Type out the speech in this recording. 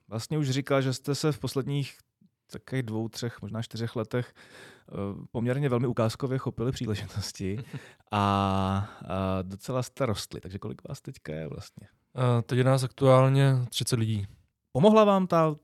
vlastně už říkal, že jste se v posledních takových dvou, třech, možná čtyřech letech poměrně velmi ukázkově chopili příležitosti a docela starostli. Takže kolik vás teďka je vlastně? A teď je nás aktuálně 30 lidí. Pomohla vám ta,